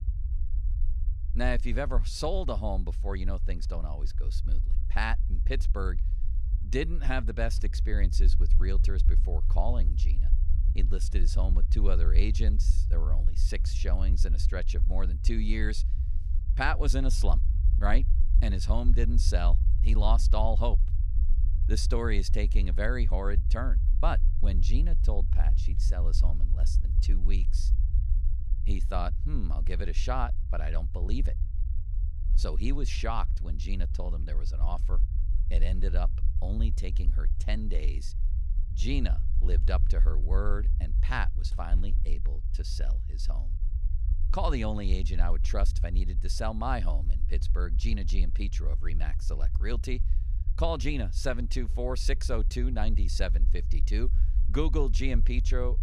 Now, if you've ever sold a home before, you know things don't always go smoothly. Pat in Pittsburgh didn't have the best experiences with realtors before calling Gina. He'd listed his home with two other agents. There were only six showings in a stretch of more than two years. Pat was in a slump, right? And his home didn't sell. He lost all hope. This story is taking a very horrid turn. But when Gina told Pat she'd sell his home in less than two weeks, he thought, hmm, I'll give it a shot, but I don't believe it. So he was shocked when Gina told him there was an offer. It ended up only taking her 10 days. Gina lived up to her word, and Pat was finally able to sell his home. Call the only agent I would trust if I needed to sell my home in Pittsburgh, Gina and Petro of Remax Select Realty. Call Gina 724-602-9752. Google GM Petro